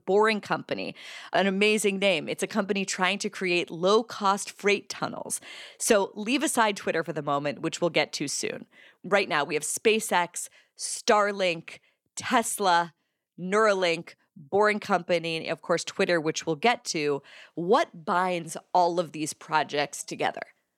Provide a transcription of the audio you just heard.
Boring Company, an amazing name. It's a company trying to create low cost freight tunnels. So leave aside Twitter for the moment, which we'll get to soon. Right now, we have SpaceX, Starlink, Tesla, Neuralink boring company, of course Twitter which we'll get to, what binds all of these projects together.